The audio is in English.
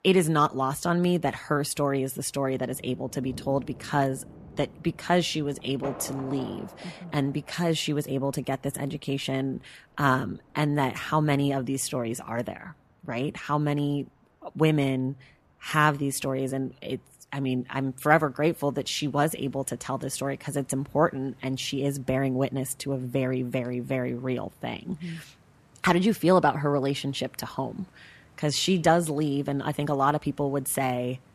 it is not lost on me that her story is the story that is able to be told because that because she was able to leave mm-hmm. and because she was able to get this education. Um, and that how many of these stories are there, right? How many women have these stories? And it's I mean I'm forever grateful that she was able to tell this story because it's important and she is bearing witness to a very very very real thing. Mm-hmm. How did you feel about her relationship to home? because she does leave and i think a lot of people would say